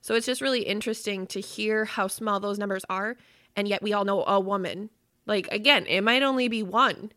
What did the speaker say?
So it's just really interesting to hear how small those numbers are. And yet we all know a woman. Like, again, it might only be one,